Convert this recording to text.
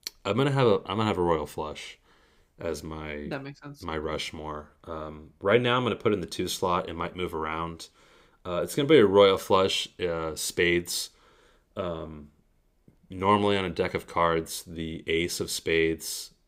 I'm, gonna have a, I'm gonna have a royal flush as my that makes sense. my rush more. Um right now I'm gonna put in the two slot and might move around. Uh, it's gonna be a royal flush, uh, spades. Um, normally on a deck of cards, the ace of spades